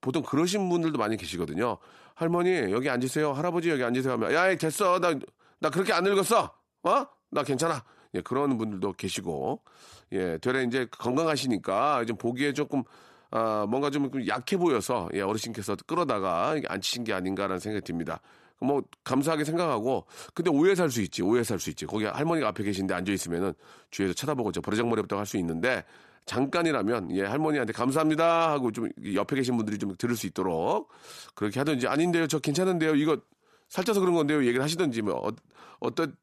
보통 그러신 분들도 많이 계시거든요. 할머니 여기 앉으세요. 할아버지 여기 앉으세요 하면 야 됐어 나나 나 그렇게 안 늙었어 어나 괜찮아 예 그런 분들도 계시고 예되려 이제 건강하시니까 이 보기에 조금 아 어, 뭔가 좀 약해 보여서 예 어르신께서 끌어다가 안치신 게 아닌가라는 생각이 듭니다. 뭐, 감사하게 생각하고, 근데 오해 살수 있지, 오해 살수 있지. 거기 할머니가 앞에 계신데 앉아있으면은, 주위에서 쳐다보고, 저버르장머리 없다고 할수 있는데, 잠깐이라면, 예, 할머니한테 감사합니다. 하고, 좀, 옆에 계신 분들이 좀 들을 수 있도록, 그렇게 하든지, 아닌데요. 저 괜찮은데요. 이거, 살쪄서 그런 건데요. 얘기를 하시든지, 뭐, 어,